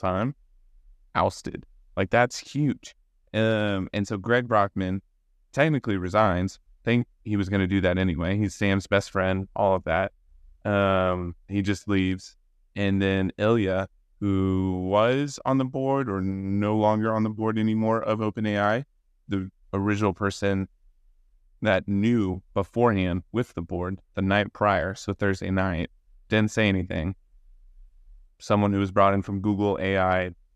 time, ousted. Like that's huge. Um, and so Greg Brockman technically resigns. Think he was going to do that anyway. He's Sam's best friend. All of that. Um, He just leaves, and then Ilya, who was on the board or no longer on the board anymore of OpenAI, the original person that knew beforehand with the board the night prior, so Thursday night, didn't say anything. Someone who was brought in from Google AI